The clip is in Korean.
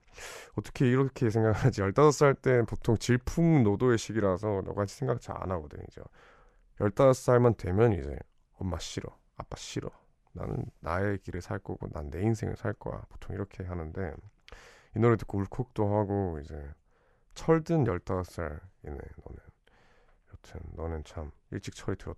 어떻게 이렇게 생각하지? 15살 때 보통 질풍노도의 시기라서 너같이 생각 잘안 하거든 이제. 15살만 되면 이제 엄마 싫어 아빠 싫어 나는 나의 길을살 거고 난내 인생을 살 거야 보통 이렇게 하는데. 이 노래도 울컥도 하고 이제 철든 열다섯 살이네 너는 여튼 너는 참 일찍 철이